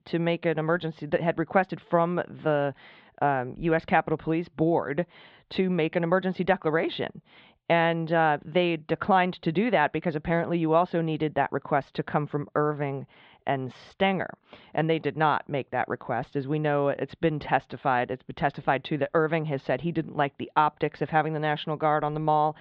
to make an emergency, that had requested from the um, U.S. Capitol Police Board to make an emergency declaration. And uh, they declined to do that because apparently you also needed that request to come from Irving and Stenger, and they did not make that request as we know it's been testified it's been testified to that Irving has said he didn't like the optics of having the national guard on the mall